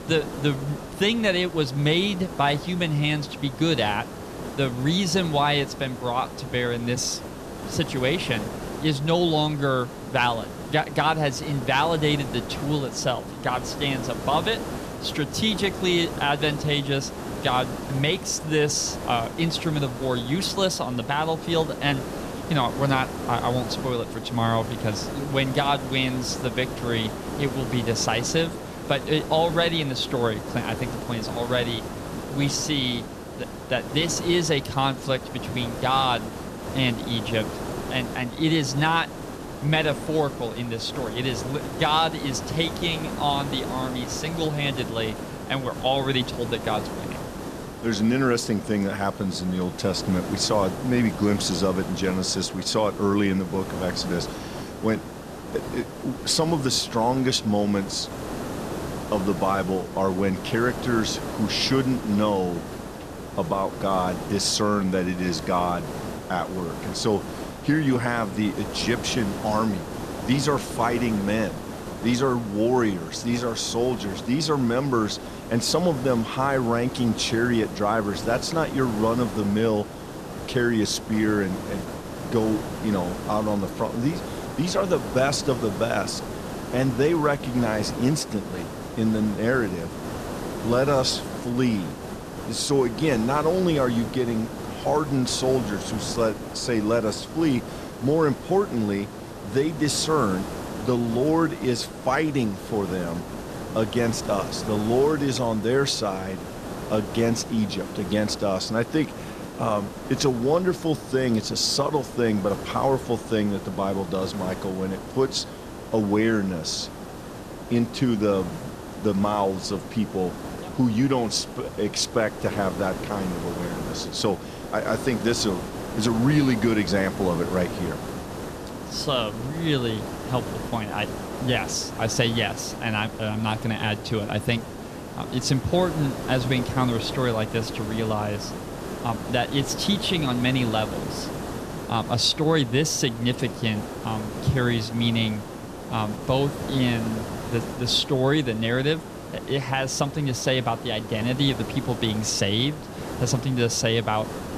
the, the thing that it was made by human hands to be good at the reason why it's been brought to bear in this Situation is no longer valid. God has invalidated the tool itself. God stands above it, strategically advantageous. God makes this uh, instrument of war useless on the battlefield. And, you know, we're not, I, I won't spoil it for tomorrow because when God wins the victory, it will be decisive. But it, already in the story, Clint, I think the point is already we see that, that this is a conflict between God. And Egypt, and and it is not metaphorical in this story. It is God is taking on the army single handedly, and we're already told that God's winning. There's an interesting thing that happens in the Old Testament. We saw maybe glimpses of it in Genesis. We saw it early in the Book of Exodus. When it, it, some of the strongest moments of the Bible are when characters who shouldn't know about God discern that it is God. At work. And so here you have the Egyptian army. These are fighting men. These are warriors. These are soldiers. These are members. And some of them high-ranking chariot drivers. That's not your run-of-the-mill, carry a spear and, and go, you know, out on the front. These, these are the best of the best. And they recognize instantly in the narrative: let us flee. So again, not only are you getting hardened soldiers who sl- say, Let us flee, more importantly, they discern the Lord is fighting for them against us. The Lord is on their side against Egypt, against us. And I think um, it's a wonderful thing, it's a subtle thing, but a powerful thing that the Bible does, Michael, when it puts awareness into the. V- the mouths of people yeah. who you don't sp- expect to have that kind of awareness and so i, I think this is a, is a really good example of it right here it's a really helpful point i yes i say yes and, I, and i'm not going to add to it i think uh, it's important as we encounter a story like this to realize um, that it's teaching on many levels um, a story this significant um, carries meaning um, both in the The story, the narrative. it has something to say about the identity of the people being saved. It has something to say about